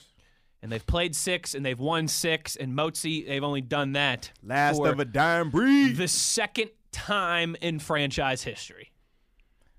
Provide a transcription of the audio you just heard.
and they've played six and they've won six and moatsy they've only done that last of a dime breathe the second time in franchise history